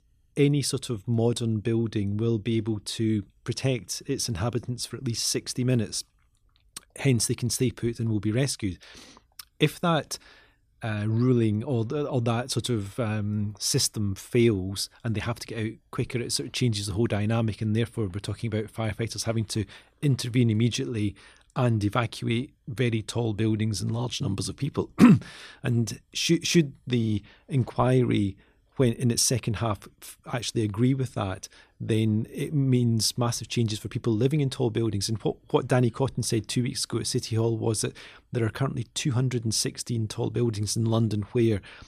any sort of modern building will be able to protect its inhabitants for at least sixty minutes. Hence, they can stay put and will be rescued. If that uh, ruling or the, or that sort of um, system fails, and they have to get out quicker, it sort of changes the whole dynamic. And therefore, we're talking about firefighters having to intervene immediately and evacuate very tall buildings and large numbers of people. and should, should the inquiry, when in its second half, f- actually agree with that, then it means massive changes for people living in tall buildings. and what, what danny cotton said two weeks ago at city hall was that there are currently 216 tall buildings in london where